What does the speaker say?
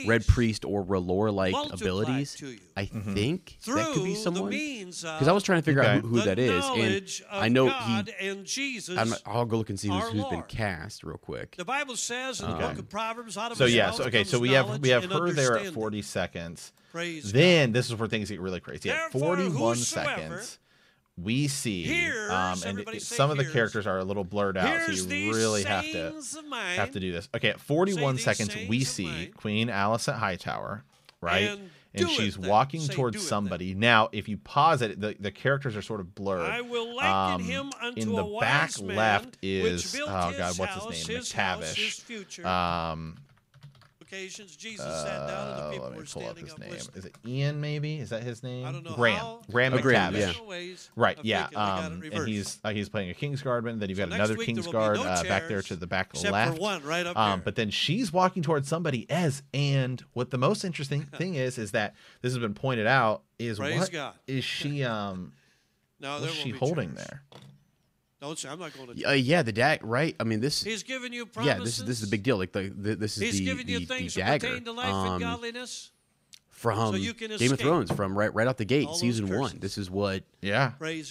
red priest or relore like abilities. I mm-hmm. think. That could be someone, because I was trying to figure okay. out who, who that is. And I know he. I'm, I'll go look and see who's who's been cast real quick. Um, okay. So yeah. yeah. So okay. So we have we have her there at forty seconds. Then this is where things get really crazy. At forty one seconds, we see. Um, and it, it, some of the characters are a little blurred out, so you really have to have to do this. Okay. At forty one seconds, we see Queen Alice at High Tower, right? And she's walking towards somebody. Now, if you pause it, the, the characters are sort of blurred. Um in the back left is oh god, what's his name? McTavish. Um uh let me pull up his name. Is it Ian maybe? Is that his name? Graham. Graham McTavish. Oh, Right, yeah. Um, and he's uh, he's playing a king's guardman Then you've got another king's guard uh, back there to the back left. Um, but then she's walking towards somebody as and what the most interesting thing is is that this has been pointed out is what is she um, what's she holding there? Yeah, uh, yeah, the dagger, right? I mean, this yeah, this is this is the big deal. Like the, the, this is the the the dagger. Um, from Game of Thrones from right right out the gate, season 1. This is what Yeah.